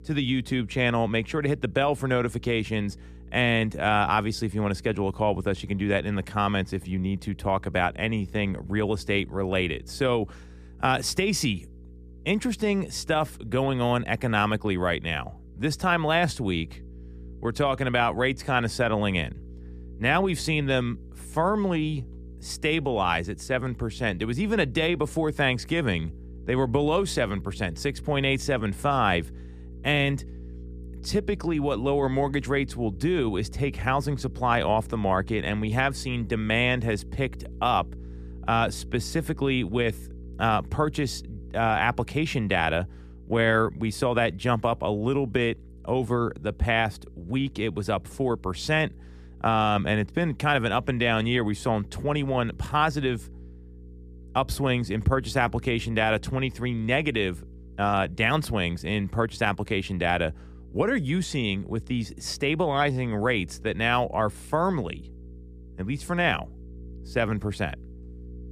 to the youtube channel make sure to hit the bell for notifications and uh, obviously if you want to schedule a call with us you can do that in the comments if you need to talk about anything real estate related so uh, stacy Interesting stuff going on economically right now. This time last week, we're talking about rates kind of settling in. Now we've seen them firmly stabilize at 7%. It was even a day before Thanksgiving, they were below 7%, 6.875. And typically, what lower mortgage rates will do is take housing supply off the market. And we have seen demand has picked up, uh, specifically with. Uh, purchase uh, application data, where we saw that jump up a little bit over the past week. It was up 4%. Um, and it's been kind of an up and down year. We saw 21 positive upswings in purchase application data, 23 negative uh, downswings in purchase application data. What are you seeing with these stabilizing rates that now are firmly, at least for now, 7%?